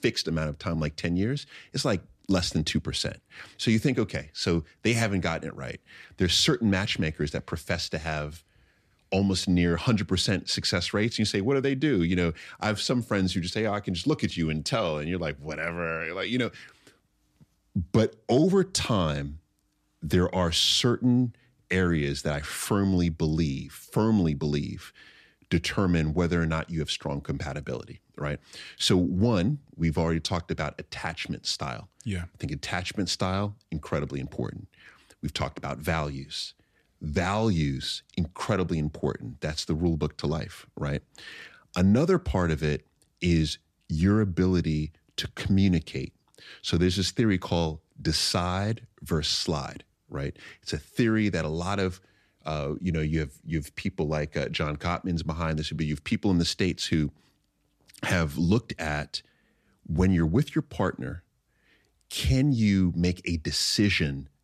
fixed amount of time, like ten years, it's like. Less than two percent. So you think, okay, so they haven't gotten it right. There's certain matchmakers that profess to have almost near hundred percent success rates. And you say, what do they do? You know, I have some friends who just say, oh, I can just look at you and tell. And you're like, whatever, you're like you know. But over time, there are certain areas that I firmly believe, firmly believe, determine whether or not you have strong compatibility. Right. So, one we've already talked about attachment style. Yeah, I think attachment style incredibly important. We've talked about values. Values incredibly important. That's the rule book to life. Right. Another part of it is your ability to communicate. So there's this theory called decide versus slide. Right. It's a theory that a lot of uh, you know you have you have people like uh, John Cottman's behind this, but you have people in the states who. Have looked at when you're with your partner, can you make a decision